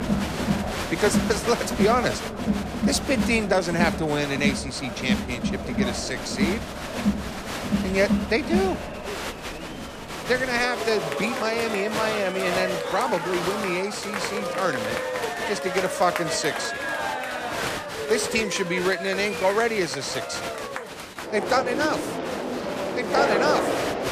because let's be honest, this pit team doesn't have to win an ACC championship to get a six seed, and yet they do. They're going to have to beat Miami in Miami, and then probably win the ACC tournament just to get a fucking six seed. This team should be written in ink already as a six seed. They've done enough. They've done enough.